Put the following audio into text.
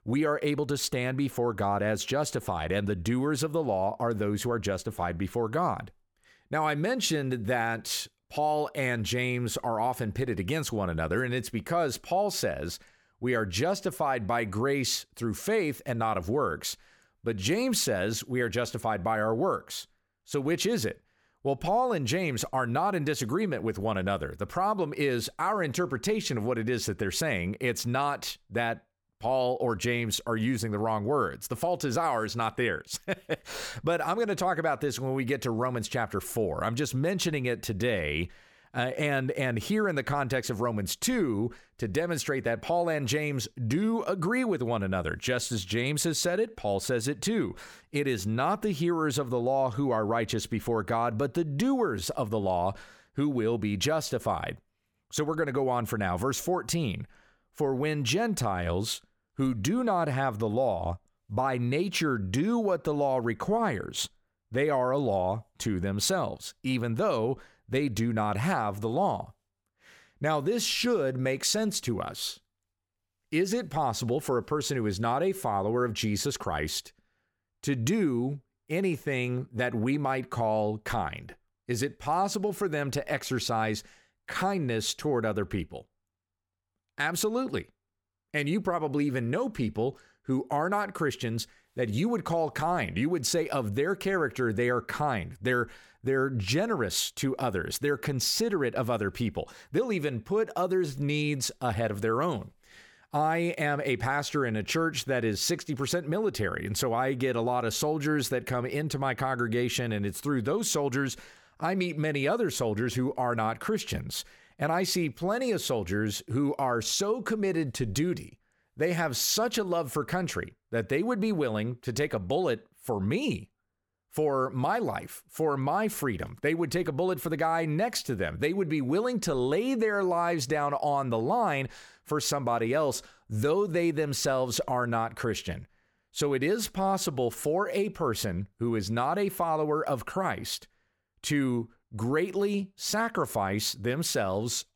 we are able to stand before God as justified, and the doers of the law are those who are justified before God. Now, I mentioned that Paul and James are often pitted against one another, and it's because Paul says, we are justified by grace through faith and not of works. But James says we are justified by our works. So, which is it? Well, Paul and James are not in disagreement with one another. The problem is our interpretation of what it is that they're saying. It's not that Paul or James are using the wrong words. The fault is ours, not theirs. but I'm going to talk about this when we get to Romans chapter 4. I'm just mentioning it today. Uh, and and here in the context of Romans 2 to demonstrate that Paul and James do agree with one another just as James has said it Paul says it too it is not the hearers of the law who are righteous before God but the doers of the law who will be justified so we're going to go on for now verse 14 for when gentiles who do not have the law by nature do what the law requires they are a law to themselves even though they do not have the law. Now, this should make sense to us. Is it possible for a person who is not a follower of Jesus Christ to do anything that we might call kind? Is it possible for them to exercise kindness toward other people? Absolutely. And you probably even know people who are not Christians. That you would call kind. You would say, of their character, they are kind. They're, they're generous to others. They're considerate of other people. They'll even put others' needs ahead of their own. I am a pastor in a church that is 60% military, and so I get a lot of soldiers that come into my congregation, and it's through those soldiers I meet many other soldiers who are not Christians. And I see plenty of soldiers who are so committed to duty. They have such a love for country that they would be willing to take a bullet for me, for my life, for my freedom. They would take a bullet for the guy next to them. They would be willing to lay their lives down on the line for somebody else, though they themselves are not Christian. So it is possible for a person who is not a follower of Christ to greatly sacrifice themselves